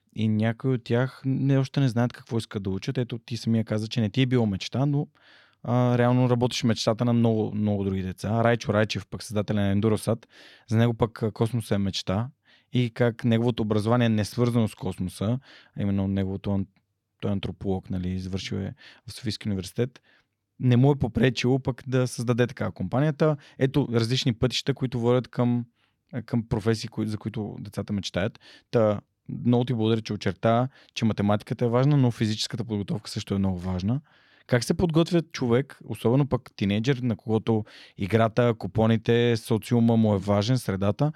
И някои от тях не още не знаят какво искат да учат. Ето, ти самия каза, че не ти е било мечта, но а, реално работиш мечтата на много, много други деца. Райчо Райчев, пък създателя на ендоросат. За него пък космоса е мечта. И как неговото образование не свързано с космоса, а именно неговото той е антрополог, нали, извършил е в Софийски университет, не му е попречило пък да създаде такава компанията. Ето различни пътища, които водят към, към професии, кои, за които децата мечтаят. Та, много ти благодаря, че очерта, че математиката е важна, но физическата подготовка също е много важна. Как се подготвя човек, особено пък тинейджер, на когото играта, купоните, социума му е важен, средата,